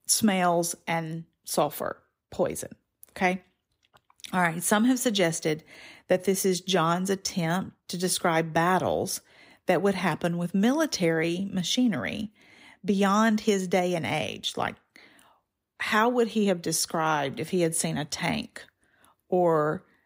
smells and sulfur poison. Okay. All right. Some have suggested that this is John's attempt to describe battles that would happen with military machinery beyond his day and age. Like, how would he have described if he had seen a tank or